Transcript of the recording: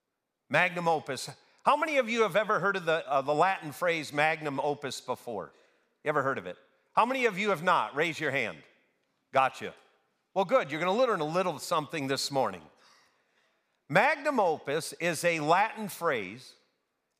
Magnum Opus. How many of you have ever heard of the, uh, the Latin phrase "magnum opus" before? You ever heard of it? How many of you have not? Raise your hand. Gotcha. Well good. you're going to learn a little something this morning. Magnum opus is a Latin phrase